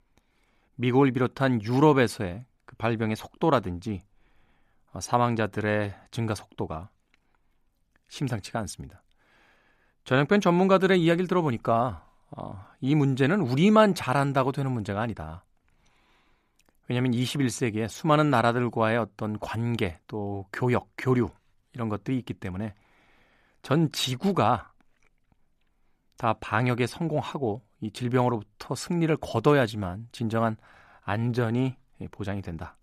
미국을 비롯한 유럽에서의 그 발병의 속도라든지 사망자들의 증가 속도가 심상치가 않습니다. 전형편 전문가들의 이야기를 들어보니까 이 문제는 우리만 잘한다고 되는 문제가 아니다. 왜냐하면 21세기에 수많은 나라들과의 어떤 관계, 또 교역, 교류 이런 것들이 있기 때문에 전 지구가 다 방역에 성공하고. 이 질병으로부터 승리를 거둬야지만 진정한 안전이 보장이 된다